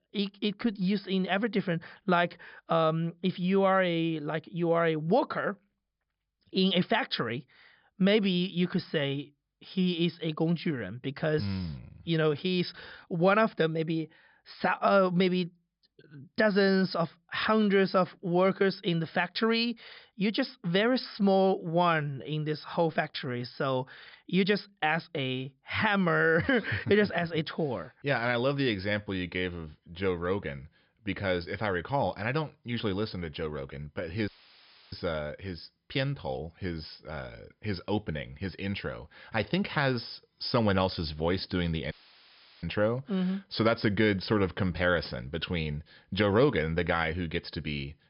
it, it could use in every different. Like um, if you are a like you are a worker in a factory, maybe you could say he is a gongjuran because mm. you know he's one of the maybe uh, maybe dozens of hundreds of workers in the factory you're just very small one in this whole factory so you just as a hammer you just as a tour yeah and i love the example you gave of joe rogan because if i recall and i don't usually listen to joe rogan but his uh, his Pientol, his uh, his opening, his intro. I think has someone else's voice doing the intro. Mm-hmm. So that's a good sort of comparison between Joe Rogan, the guy who gets to be